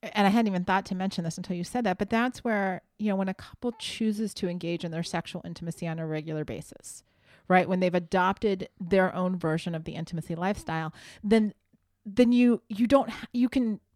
and i hadn't even thought to mention this until you said that but that's where you know when a couple chooses to engage in their sexual intimacy on a regular basis right when they've adopted their own version of the intimacy lifestyle then then you you don't you can